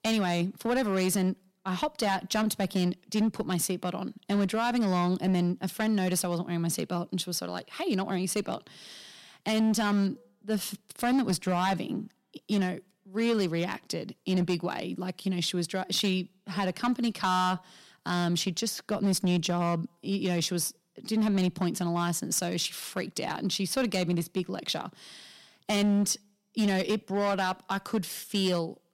anyway, for whatever reason, I hopped out, jumped back in, didn't put my seatbelt on, and we're driving along. And then a friend noticed I wasn't wearing my seatbelt, and she was sort of like, "Hey, you're not wearing your seatbelt." And um, the f- friend that was driving, you know really reacted in a big way like you know she was dr- she had a company car um, she'd just gotten this new job you know she was didn't have many points on a license so she freaked out and she sort of gave me this big lecture and you know it brought up i could feel